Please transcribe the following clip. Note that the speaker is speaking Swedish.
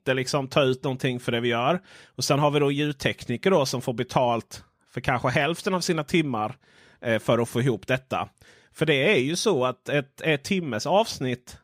liksom tar ut någonting för det vi gör. Och sen har vi då ljudtekniker då, som får betalt för kanske hälften av sina timmar eh, för att få ihop detta. För det är ju så att ett, ett timmes avsnitt